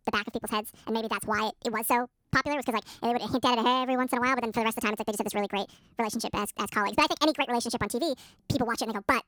the back of people's heads. And maybe that's why it, it was so popular it was because like they would hint at it every once in a while, but then for the rest of the time it's like they just have this really great relationship as as colleagues. But I think any great relationship on TV, people watch it and they go, but